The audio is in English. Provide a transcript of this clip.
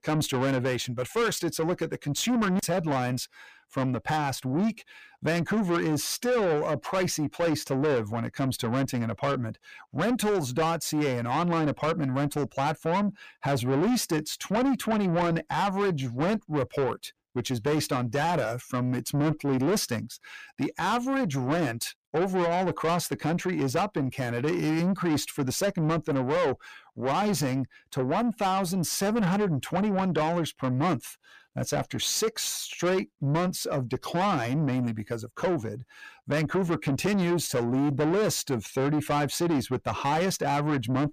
comes to renovation. But first, it's a look at the consumer news headlines from the past week. Vancouver is still a pricey place to live when it comes to renting an apartment. Rentals.ca, an online apartment rental platform, has released its 2021 average rent report, which is based on data from its monthly listings. The average rent overall across the country is up in Canada. It increased for the second month in a row, rising to $1,721 per month. That's after six straight months of decline, mainly because of COVID. Vancouver continues to lead the list of 35 cities with the highest average